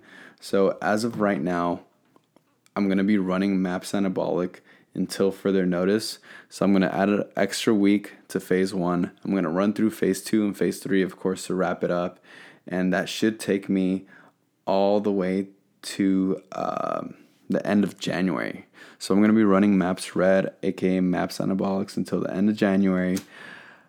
So, as of right now, I'm going to be running MAPS Anabolic. Until further notice, so I'm going to add an extra week to phase one. I'm going to run through phase two and phase three, of course, to wrap it up, and that should take me all the way to uh, the end of January. So I'm going to be running Maps Red, aka Maps Anabolics, until the end of January.